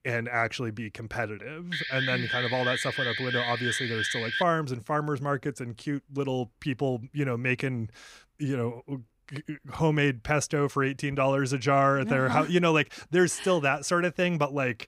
and actually be competitive. And then, mm-hmm. kind of, all that stuff went out the window. Obviously, there's still like farms and farmers markets and cute little people, you know, making, you know, homemade pesto for $18 a jar at yeah. their house. You know, like there's still that sort of thing, but like,